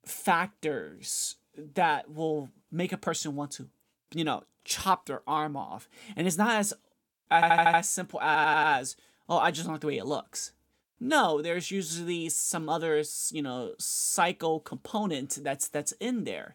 factors that will make a person want to you know chop their arm off and it's not as as simple as oh i just don't like the way it looks no there's usually some other you know psycho component that's that's in there